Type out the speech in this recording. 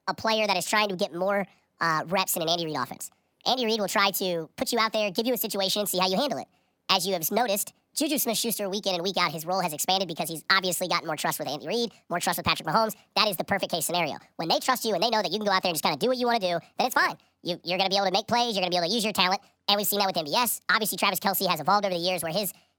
a player that is trying to get more uh, reps in an Andy Reid offense. Andy Reid will try to put you out there, give you a situation, and see how you handle it. As you have noticed, Juju Smith Schuster, week in and week out, his role has expanded because he's obviously gotten more trust with Andy Reid, more trust with Patrick Mahomes. That is the perfect case scenario. When they trust you and they know that you can go out there and just kind of do what you want to do, then it's fine. You, you're you going to be able to make plays, you're going to be able to use your talent. And we've seen that with the MBS. Obviously, Travis Kelsey has evolved over the years where his.